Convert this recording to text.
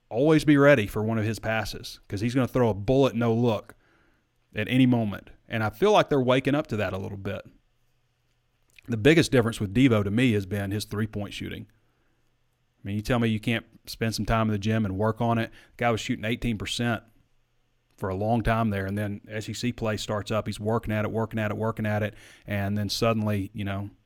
always be ready for one of his passes because he's going to throw a bullet no look. At any moment. And I feel like they're waking up to that a little bit. The biggest difference with Devo to me has been his three point shooting. I mean, you tell me you can't spend some time in the gym and work on it. The guy was shooting 18% for a long time there. And then SEC play starts up. He's working at it, working at it, working at it. And then suddenly, you know,